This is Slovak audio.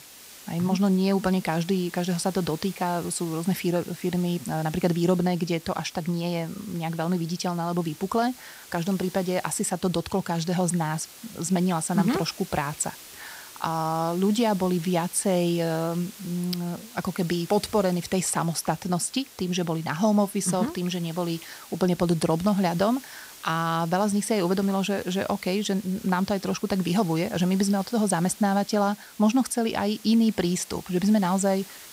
Aj možno nie úplne každý, každého sa to dotýka, sú rôzne firmy napríklad výrobné, kde to až tak nie je nejak veľmi viditeľné alebo vypuklé. V každom prípade asi sa to dotklo každého z nás, zmenila sa nám mm. trošku práca. A ľudia boli viacej ako keby podporení v tej samostatnosti, tým, že boli na home office mm-hmm. tým, že neboli úplne pod drobnohľadom a veľa z nich sa aj uvedomilo, že, že OK, že nám to aj trošku tak vyhovuje, že my by sme od toho zamestnávateľa možno chceli aj iný prístup, že by sme naozaj